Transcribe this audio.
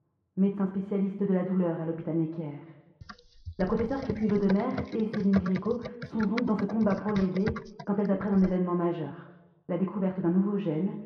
médecin spécialiste de la douleur à l'hôpital Necker. La professeure Christine Baudemer et Céline Greco sont donc dans ce combat pour l'aider quand elles apprennent un événement majeur, la découverte d'un nouveau gène,